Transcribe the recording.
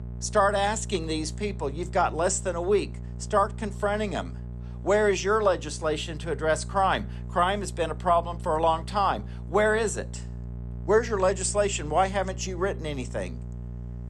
start asking these people. You've got less than a week. Start confronting them. Where is your legislation to address crime? Crime has been a problem for a long time. Where is it? Where's your legislation? Why haven't you written anything?